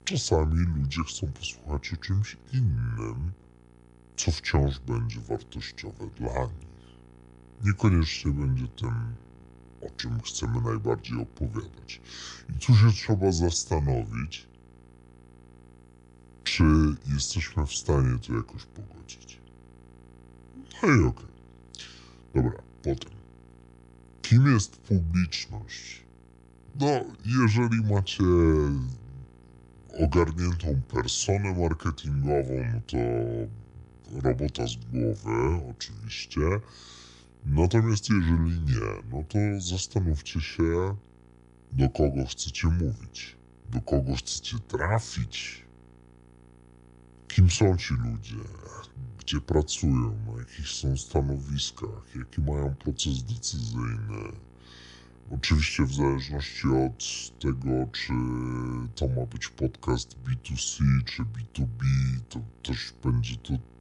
Czasami ludzie chcą posłuchać o czymś innym, co wciąż będzie wartościowe dla nich. Niekoniecznie będzie tym, o czym chcemy najbardziej opowiadać. I tu się trzeba zastanowić, czy jesteśmy w stanie to jakoś pogodzić. No i okej. Okay. Dobra, potem. Kim jest publiczność? No, jeżeli macie. Ogarniętą personę marketingową, no to robota z głowy, oczywiście. Natomiast jeżeli nie, no to zastanówcie się, do kogo chcecie mówić, do kogo chcecie trafić. Kim są ci ludzie, gdzie pracują, na jakich są stanowiskach, jaki mają proces decyzyjny. Oczywiście, w zależności od tego, czy to ma być podcast B2C, czy B2B, to też będzie to